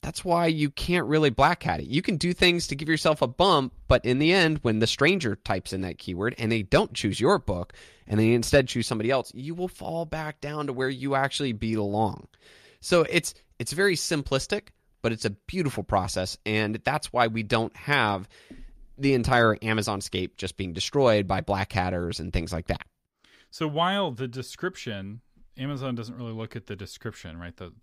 That's why you can't really black hat it. You can do things to give yourself a bump, but in the end, when the stranger types in that keyword and they don't choose your book and they instead choose somebody else, you will fall back down to where you actually belong. So it's, it's very simplistic, but it's a beautiful process. And that's why we don't have the entire Amazon scape just being destroyed by black hatters and things like that. So while the description. Amazon doesn't really look at the description, right? the